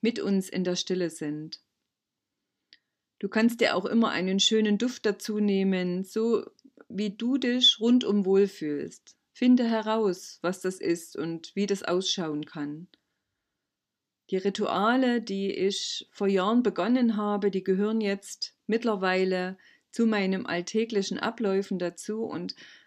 mit uns in der Stille sind. Du kannst dir auch immer einen schönen Duft dazu nehmen, so wie du dich rundum wohl fühlst. Finde heraus, was das ist und wie das ausschauen kann. Die Rituale, die ich vor Jahren begonnen habe, die gehören jetzt mittlerweile zu meinem alltäglichen Abläufen dazu und